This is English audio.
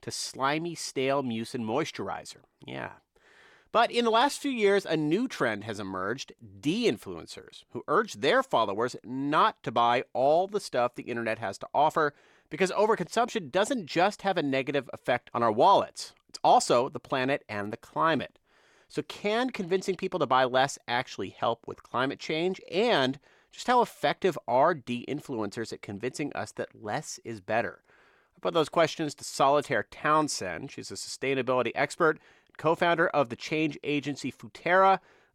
to slimy stale mucin moisturizer. Yeah. But in the last few years, a new trend has emerged de influencers, who urge their followers not to buy all the stuff the internet has to offer because overconsumption doesn't just have a negative effect on our wallets. It's also the planet and the climate. So, can convincing people to buy less actually help with climate change? And just how effective are de influencers at convincing us that less is better? I put those questions to Solitaire Townsend. She's a sustainability expert. Co founder of the change agency Futera,